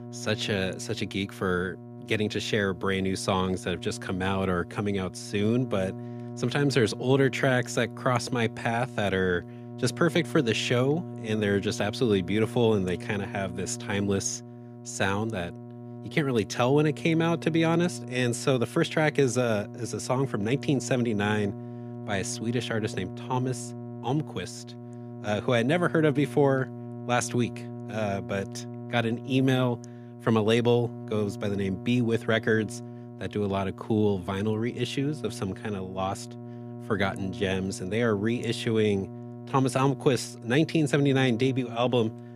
such a such a geek for. Getting to share brand new songs that have just come out or are coming out soon. But sometimes there's older tracks that cross my path that are just perfect for the show. And they're just absolutely beautiful. And they kind of have this timeless sound that you can't really tell when it came out, to be honest. And so the first track is, uh, is a song from 1979 by a Swedish artist named Thomas Almquist, uh, who I never heard of before last week, uh, but got an email. From a label, goes by the name Be With Records, that do a lot of cool vinyl reissues of some kind of lost, forgotten gems. And they are reissuing Thomas Almquist's 1979 debut album